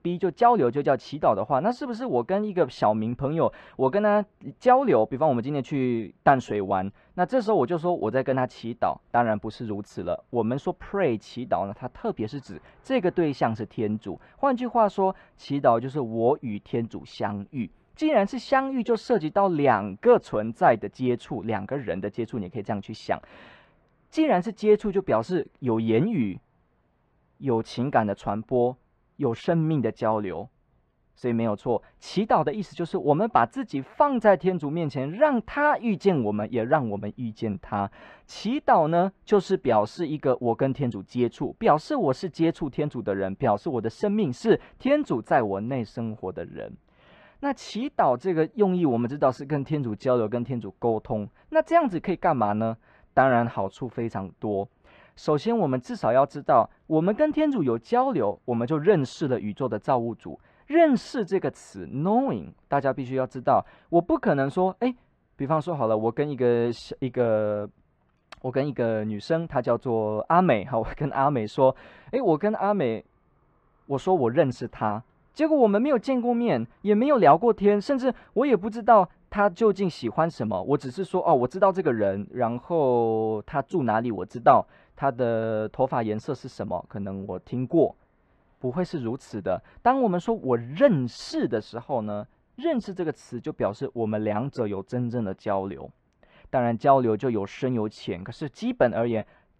B 就交流就叫祈祷的话，那是不是我跟一个小明朋友，我跟他交流，比方我们今天去淡水玩，那这时候我就说我在跟他祈祷，当然不是如此了。我们说 pray 祈祷。祷呢？它特别是指这个对象是天主。换句话说，祈祷就是我与天主相遇。既然是相遇，就涉及到两个存在的接触，两个人的接触，你可以这样去想。既然是接触，就表示有言语、有情感的传播，有生命的交流。所以没有错，祈祷的意思就是我们把自己放在天主面前，让他遇见我们，也让我们遇见他。祈祷呢，就是表示一个我跟天主接触，表示我是接触天主的人，表示我的生命是天主在我内生活的人。那祈祷这个用意，我们知道是跟天主交流，跟天主沟通。那这样子可以干嘛呢？当然好处非常多。首先，我们至少要知道，我们跟天主有交流，我们就认识了宇宙的造物主。认识这个词，knowing，大家必须要知道。我不可能说，哎，比方说好了，我跟一个一个，我跟一个女生，她叫做阿美哈，我跟阿美说，哎，我跟阿美，我说我认识她，结果我们没有见过面，也没有聊过天，甚至我也不知道。他究竟喜欢什么？我只是说哦，我知道这个人，然后他住哪里，我知道他的头发颜色是什么，可能我听过，不会是如此的。当我们说我认识的时候呢？认识这个词就表示我们两者有真正的交流，当然交流就有深有浅，可是基本而言。